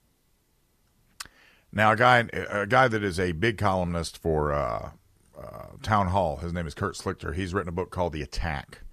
Now a guy, a guy that is a big columnist for uh, uh, Town Hall, his name is Kurt Slichter. He's written a book called The Attack.